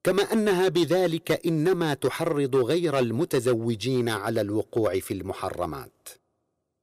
كما انها بذلك انما تحرض غير المتزوجين على الوقوع في المحرمات